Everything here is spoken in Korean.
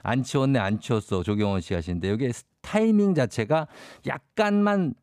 안 치웠네, 안 치웠어. 조경원 씨 하시는데 이게 타이밍 자체가 약간만